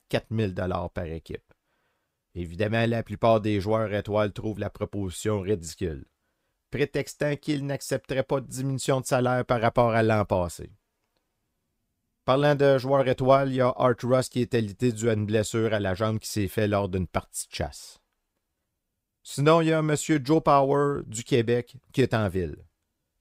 4000 par équipe. Évidemment, la plupart des joueurs étoiles trouvent la proposition ridicule, prétextant qu'ils n'accepteraient pas de diminution de salaire par rapport à l'an passé. Parlant de joueurs étoiles, il y a Art Ross qui est alité dû à une blessure à la jambe qui s'est faite lors d'une partie de chasse. Sinon, il y a M. Joe Power du Québec qui est en ville.